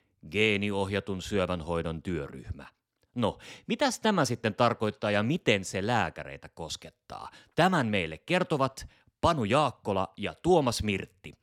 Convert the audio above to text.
geeniohjatun syövänhoidon työryhmä. No, mitäs tämä sitten tarkoittaa ja miten se lääkäreitä koskettaa? Tämän meille kertovat. Panu Jaakkola ja Tuomas Mirtti.